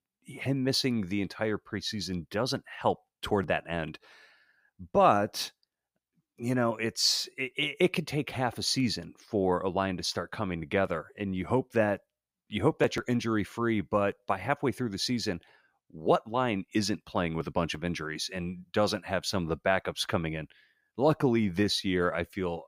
him missing the entire preseason doesn't help toward that end, but you know it's it, it could take half a season for a line to start coming together and you hope that you hope that you're injury free but by halfway through the season what line isn't playing with a bunch of injuries and doesn't have some of the backups coming in luckily this year i feel